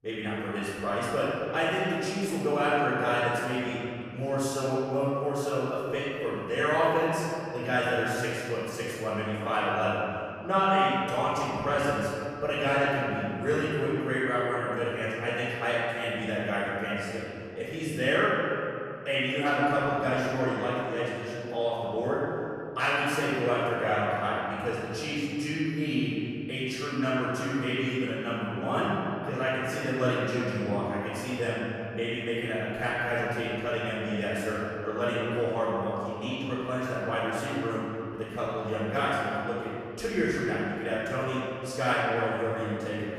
maybe not for his price, but I think the Chiefs will go after a guy that's maybe more so, mo- more so a fit for their offense. The guys that are six foot, six one, maybe five eleven. Not a daunting presence, but a guy that can be really quick, great route runner, good hands. I think Hyatt can be that guy for Kansas City. If he's there and you have a couple of guys you already liked at the edge position fall off the board, I would say go after a guy like Hyatt because the Chiefs do need a true number two, maybe even a number one, because I could see them letting Juju walk. I could see them maybe making a cap casualty and cutting M V S or, or letting McCole Hardman walk. You need to replenish that wide receiver room with a couple of young guys. I mean you could look at two years from now and you could have Tony, Sky Moore, and whoever you would take in the